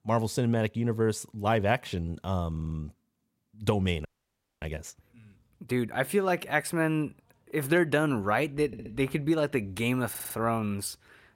marvel cinematic universe live action um domain i guess dude i feel like x men if they're done right, they, they could be like the Game of Thrones